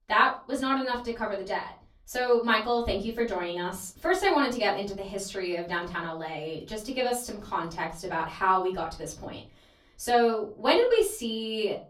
That was not enough to cover the debt. So, Michael, thank you for joining us. First, I wanted to get into the history of downtown LA just to give us some context about how we got to this point. So, when did we see